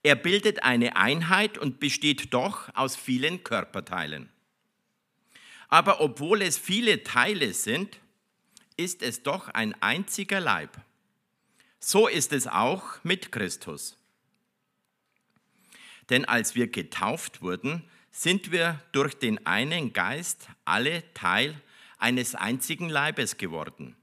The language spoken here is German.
Er bildet eine Einheit und besteht doch aus vielen Körperteilen. Aber obwohl es viele Teile sind, ist es doch ein einziger Leib. So ist es auch mit Christus. Denn als wir getauft wurden, sind wir durch den einen Geist alle Teil eines einzigen Leibes geworden.